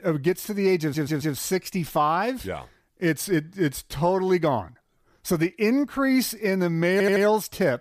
gets to the age of 65, yeah. it's it, it's totally gone. So the increase in the male's